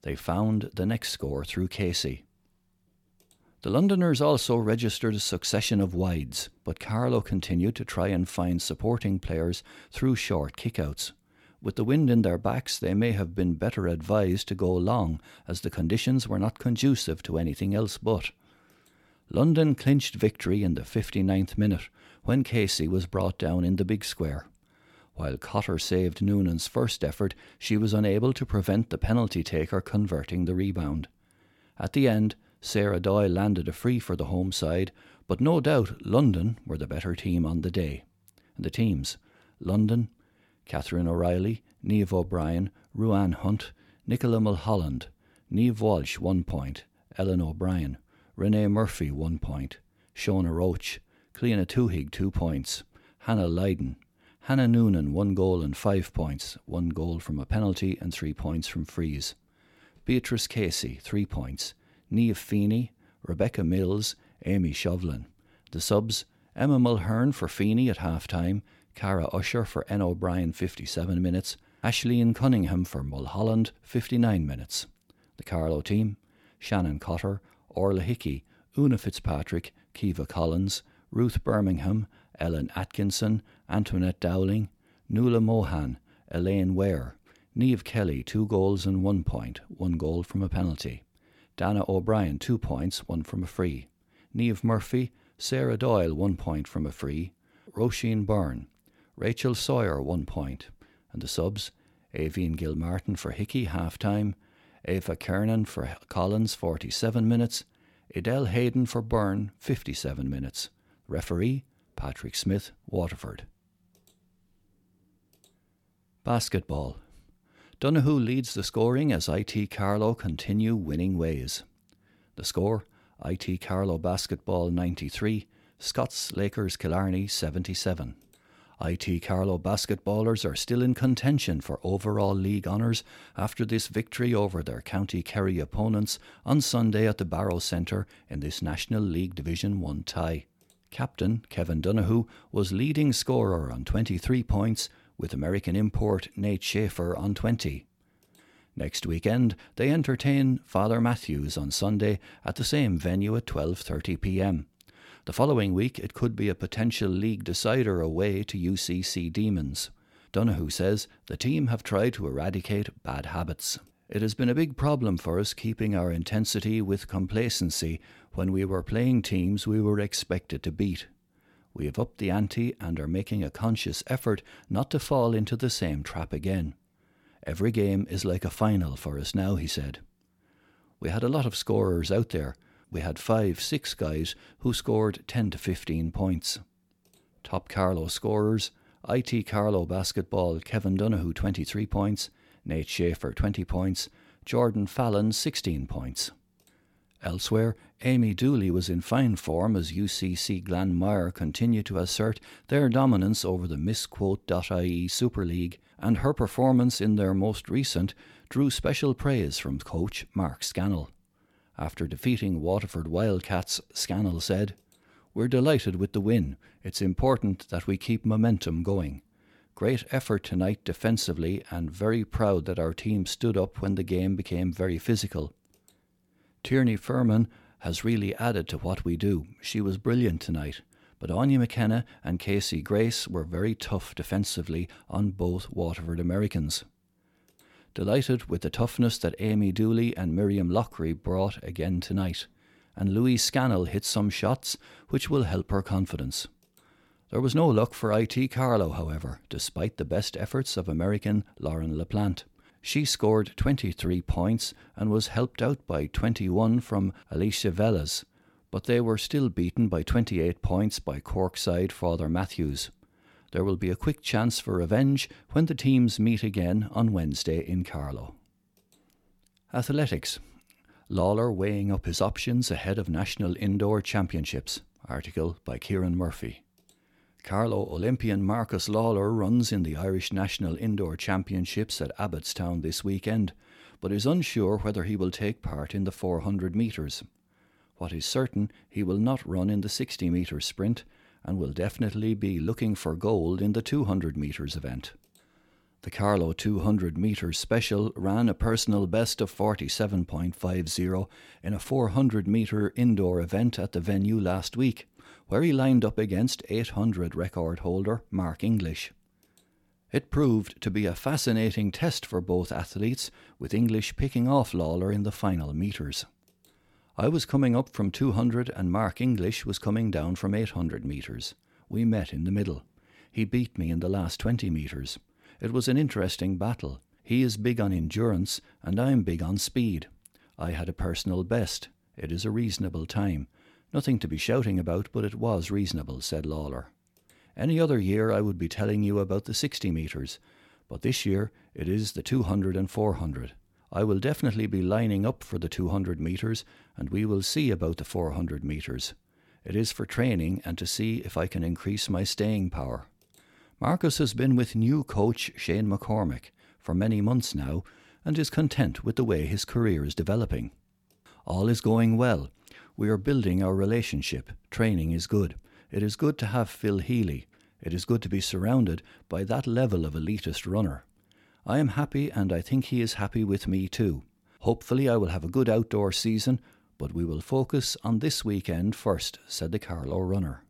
they found the next score through Casey. The Londoners also registered a succession of wides, but Carlo continued to try and find supporting players through short kick-outs. With the wind in their backs, they may have been better advised to go long, as the conditions were not conducive to anything else. But London clinched victory in the 59th minute when Casey was brought down in the big square. While Cotter saved Noonan's first effort, she was unable to prevent the penalty taker converting the rebound. At the end, Sarah Doyle landed a free for the home side, but no doubt London were the better team on the day. And the teams: London, Catherine O'Reilly, Neve O'Brien, Ruan Hunt, Nicola Mulholland, Neve Walsh, one point, Ellen O'Brien, Renee Murphy, one point, Shona Roach, Cliona Tuhig, two points, Hannah Leiden, Hannah Noonan, one goal and five points. One goal from a penalty and three points from freeze. Beatrice Casey, three points. Neve Feeney, Rebecca Mills, Amy Shovlin. The subs, Emma Mulhern for Feeney at half-time, Cara Usher for N. O'Brien, 57 minutes, Ashleen Cunningham for Mulholland, 59 minutes. The Carlo team, Shannon Cotter, Orla Hickey, Una Fitzpatrick, Kiva Collins, Ruth Birmingham, Ellen Atkinson, Antoinette Dowling, Nuala Mohan, Elaine Ware, Neve Kelly, two goals and one point, one goal from a penalty. Dana O'Brien, two points, one from a free. Neve Murphy, Sarah Doyle, one point from a free. Roisin Byrne, Rachel Sawyer, one point. And the subs, Avian Gilmartin for Hickey, half time. Ava Kernan for Collins, 47 minutes. Adele Hayden for Byrne, 57 minutes. Referee, Patrick Smith, Waterford. Basketball. Donoghue leads the scoring as IT Carlo continue winning ways. The score IT Carlo Basketball 93, Scots Lakers Killarney 77. IT Carlo basketballers are still in contention for overall league honours after this victory over their County Kerry opponents on Sunday at the Barrow Centre in this National League Division 1 tie. Captain Kevin Dunnehu was leading scorer on 23 points with American import Nate Schaefer on 20. Next weekend they entertain Father Matthews on Sunday at the same venue at 12:30 p.m. The following week it could be a potential league decider away to UCC Demons. Dunnehu says the team have tried to eradicate bad habits. It has been a big problem for us keeping our intensity with complacency when we were playing teams we were expected to beat. We have upped the ante and are making a conscious effort not to fall into the same trap again. Every game is like a final for us now, he said. We had a lot of scorers out there. We had five, six guys who scored 10 to 15 points. Top Carlo scorers IT Carlo basketball, Kevin Donoghue, 23 points. Nate Schaefer 20 points, Jordan Fallon 16 points. Elsewhere, Amy Dooley was in fine form as UCC Glenmire continued to assert their dominance over the misquote .ie Super League and her performance in their most recent drew special praise from coach Mark Scannell. After defeating Waterford Wildcats, Scannell said, We're delighted with the win. It's important that we keep momentum going. Great effort tonight defensively, and very proud that our team stood up when the game became very physical. Tierney Furman has really added to what we do. She was brilliant tonight, but Anya McKenna and Casey Grace were very tough defensively on both Waterford Americans. Delighted with the toughness that Amy Dooley and Miriam Lockery brought again tonight, and Louise Scannell hit some shots which will help her confidence. There was no luck for it, Carlo. However, despite the best efforts of American Lauren Laplante, she scored 23 points and was helped out by 21 from Alicia Vellas, but they were still beaten by 28 points by Cork side Father Matthews. There will be a quick chance for revenge when the teams meet again on Wednesday in Carlo. Athletics, Lawler weighing up his options ahead of National Indoor Championships. Article by Kieran Murphy carlo olympian marcus lawler runs in the irish national indoor championships at abbottstown this weekend but is unsure whether he will take part in the four hundred metres what is certain he will not run in the sixty metre sprint and will definitely be looking for gold in the two hundred metres event the Carlo 200 m special ran a personal best of 47.50 in a 400 meter indoor event at the venue last week, where he lined up against 800 record holder Mark English. It proved to be a fascinating test for both athletes, with English picking off Lawler in the final meters. I was coming up from 200 and Mark English was coming down from 800 meters. We met in the middle. He beat me in the last 20 meters. It was an interesting battle. He is big on endurance, and I'm big on speed. I had a personal best. It is a reasonable time. Nothing to be shouting about, but it was reasonable, said Lawler. Any other year I would be telling you about the 60 metres, but this year it is the 200 and 400. I will definitely be lining up for the 200 metres, and we will see about the 400 metres. It is for training and to see if I can increase my staying power. Marcus has been with new coach Shane McCormick for many months now and is content with the way his career is developing. All is going well. We are building our relationship. Training is good. It is good to have Phil Healy. It is good to be surrounded by that level of elitist runner. I am happy and I think he is happy with me too. Hopefully I will have a good outdoor season, but we will focus on this weekend first, said the Carlow runner.